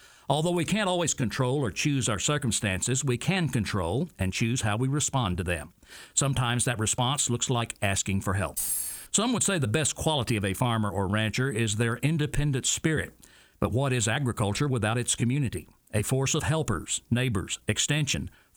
Although we can't always control or choose our circumstances, we can control and choose how we respond to them. Sometimes that response looks like asking for help. Some would say the best quality of a farmer or rancher is their independent spirit. But what is agriculture without its community? A force of helpers, neighbors, extension,